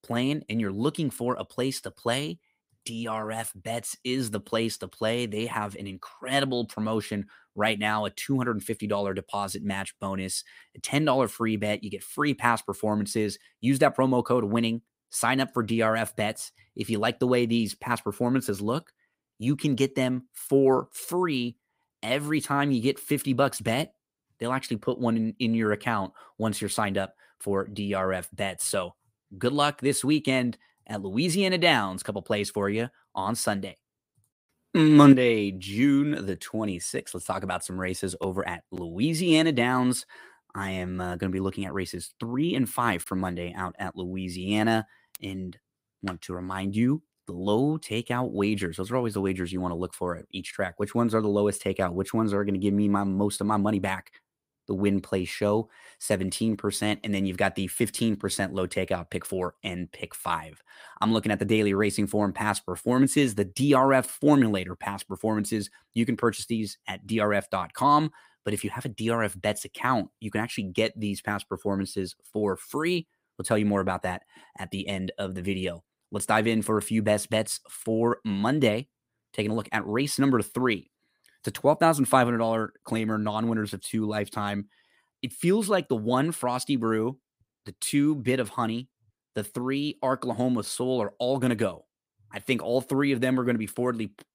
playing and you're looking for a place to play, DRF Bets is the place to play. They have an incredible promotion right now a $250 deposit match bonus, a $10 free bet. You get free pass performances. Use that promo code WINNING. Sign up for DRF Bets. If you like the way these pass performances look, you can get them for free every time you get 50 bucks bet they'll actually put one in, in your account once you're signed up for drf bets. so good luck this weekend at louisiana downs. couple plays for you on sunday. monday, june the 26th. let's talk about some races over at louisiana downs. i am uh, going to be looking at races three and five for monday out at louisiana. and I want to remind you, the low takeout wagers, those are always the wagers you want to look for at each track, which ones are the lowest takeout, which ones are going to give me my, most of my money back. The win play show 17%. And then you've got the 15% low takeout pick four and pick five. I'm looking at the daily racing form past performances, the DRF formulator past performances. You can purchase these at drf.com. But if you have a DRF bets account, you can actually get these past performances for free. We'll tell you more about that at the end of the video. Let's dive in for a few best bets for Monday, taking a look at race number three. It's a twelve thousand five hundred dollar claimer, non-winners of two lifetime. It feels like the one frosty brew, the two bit of honey, the three Oklahoma soul are all going to go. I think all three of them are going to be forwardly